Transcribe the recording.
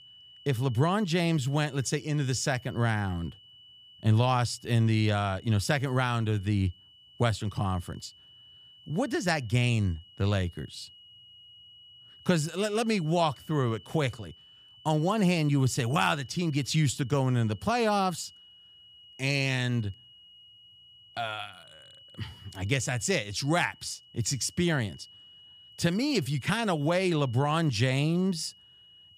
If LeBron James went, let's say, into the second round and lost in the uh, you know second round of the Western Conference, what does that gain the Lakers? Because let, let me walk through it quickly. On one hand, you would say, wow, the team gets used to going into the playoffs. And uh, I guess that's it. It's reps. It's experience. To me, if you kind of weigh LeBron James